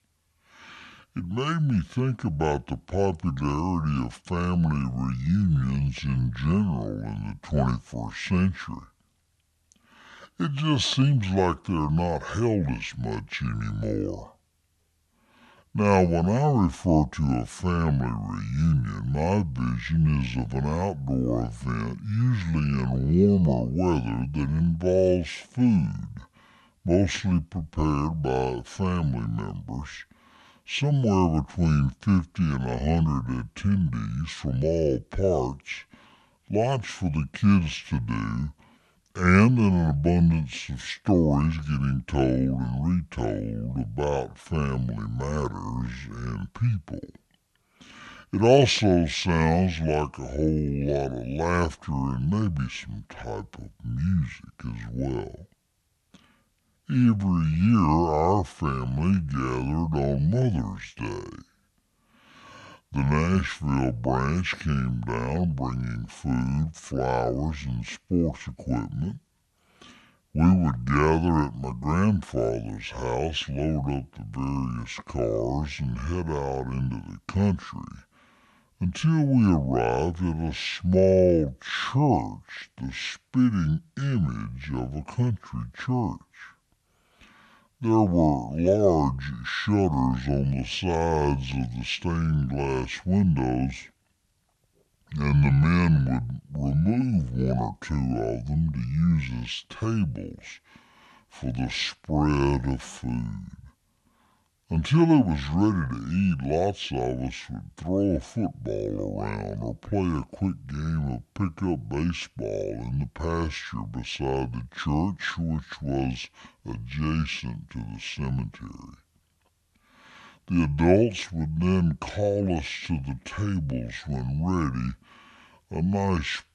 it made me think about the popularity of family reunions in general in the twenty first century it just seems like they're not held as much anymore now when i refer to a family reunion my vision is of an outdoor event usually in warmer weather that involves food, mostly prepared by family members, somewhere between fifty and a hundred attendees from all parts, lots for the kids to do, and an abundance of stories getting told and retold about family matters and people. it also sounds like a whole lot of laughter and maybe some type of music as well. Every year our family gathered on Mother's Day. The Nashville branch came down, bringing food, flowers, and sports equipment. We would gather at my grandfather's house, load up the various cars, and head out into the country until we arrived at a small church, the spitting image of a country church. There were large shutters on the sides of the stained glass windows, and the men would remove one or two of them to use as tables. For the spread of food. Until it was ready to eat, lots of us would throw a football around or play a quick game of pickup baseball in the pasture beside the church, which was adjacent to the cemetery. The adults would then call us to the tables when ready; a nice